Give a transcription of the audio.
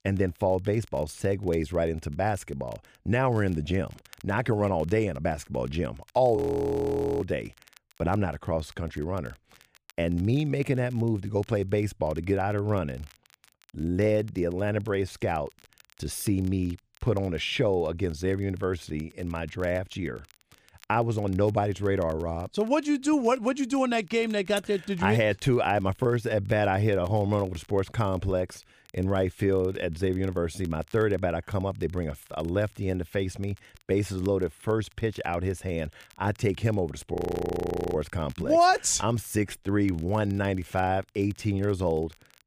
And then fall baseball segues right into basketball. Now we're in the gym. Now I can run all day in a basketball gym, all day, but I'm not a cross-country runner. And me making that move to go play baseball, to get out of running, led the Atlanta Braves scout to see me play put on a show against Xavier University in my draft year. I was on nobody's radar, Rob. So what'd you do what what'd you do in that game that got there? Did you I hit? had two, I had my first at bat, I hit a home run over the sports complex in right field at Xavier University. My third at bat, I come up, they bring a, a lefty in to face me. Bases loaded, first pitch out his hand. I take him over the sports complex. What? I'm 6'3", 195, 18 years old.